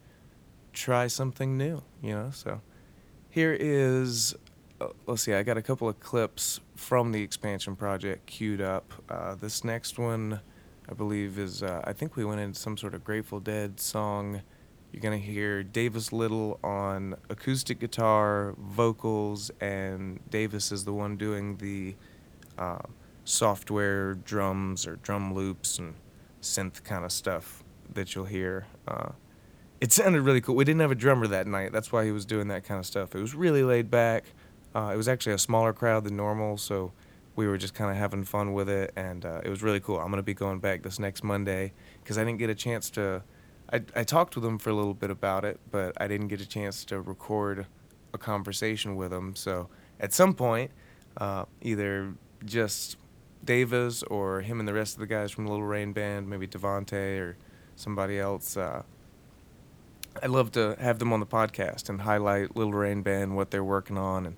try something new, you know? So here is. Let's see, I got a couple of clips from the expansion project queued up. Uh, this next one, I believe, is uh, I think we went into some sort of Grateful Dead song. You're going to hear Davis Little on acoustic guitar vocals, and Davis is the one doing the uh, software drums or drum loops and synth kind of stuff that you'll hear. Uh, it sounded really cool. We didn't have a drummer that night. That's why he was doing that kind of stuff. It was really laid back. Uh, it was actually a smaller crowd than normal, so we were just kind of having fun with it, and uh, it was really cool. I'm going to be going back this next Monday because I didn't get a chance to. I, I talked with them for a little bit about it, but I didn't get a chance to record a conversation with them. So at some point, uh, either just Davis or him and the rest of the guys from Little Rain Band, maybe Devante or somebody else, uh, I'd love to have them on the podcast and highlight Little Rain Band, what they're working on,